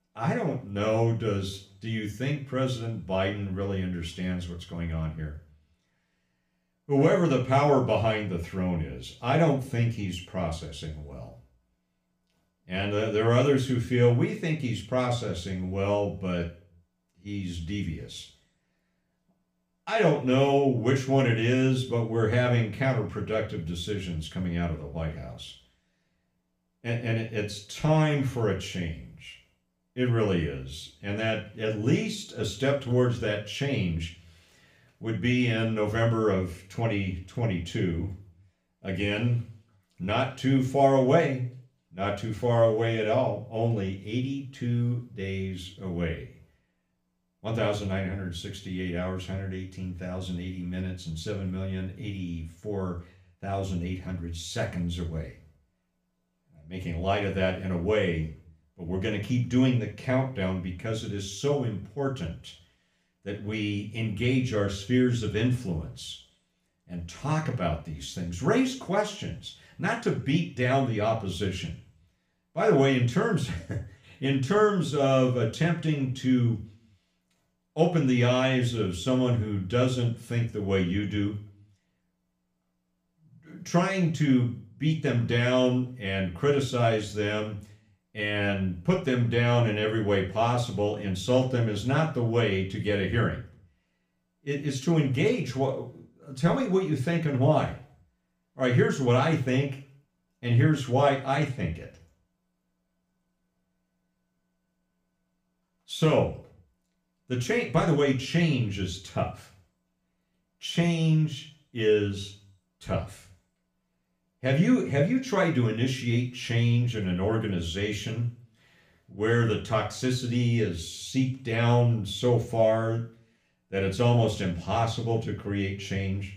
I don't know, does, do you think President Biden really understands what's going on here? Whoever the power behind the throne is, I don't think he's processing well. And uh, there are others who feel we think he's processing well, but he's devious. I don't know which one it is, but we're having counterproductive decisions coming out of the White House. And, and it's time for a change. It really is. And that at least a step towards that change would be in November of 2022. Again, not too far away, not too far away at all, only 82 days away. 1968 hours 118,080 minutes and 7,084,800 seconds away. I'm making light of that in a way, but we're going to keep doing the countdown because it is so important that we engage our spheres of influence and talk about these things, raise questions, not to beat down the opposition. By the way, in terms in terms of attempting to Open the eyes of someone who doesn't think the way you do. Trying to beat them down and criticize them and put them down in every way possible, insult them, is not the way to get a hearing. It's to engage. Tell me what you think and why. All right, here's what I think, and here's why I think it. So the change by the way change is tough change is tough have you have you tried to initiate change in an organization where the toxicity has seeped down so far that it's almost impossible to create change